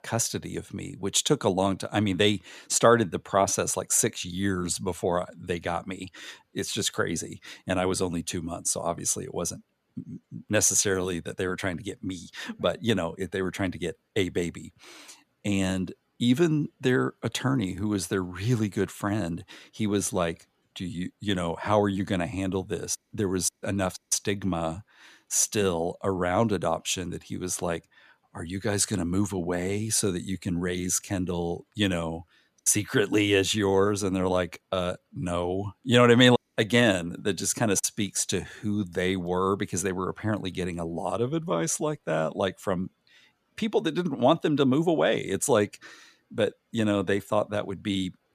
custody of me which took a long time i mean they started the process like six years before they got me it's just crazy and i was only two months so obviously it wasn't necessarily that they were trying to get me but you know if they were trying to get a baby and even their attorney who was their really good friend he was like do you you know how are you going to handle this there was enough stigma still around adoption that he was like are you guys going to move away so that you can raise Kendall, you know, secretly as yours and they're like uh no. You know what I mean? Like, again, that just kind of speaks to who they were because they were apparently getting a lot of advice like that like from people that didn't want them to move away. It's like but you know, they thought that would be